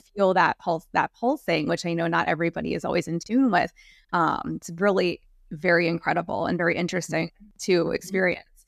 feel that pulse that pulsing, thing, which I know not everybody is always in tune with. Um, it's really very incredible and very interesting mm-hmm. to experience.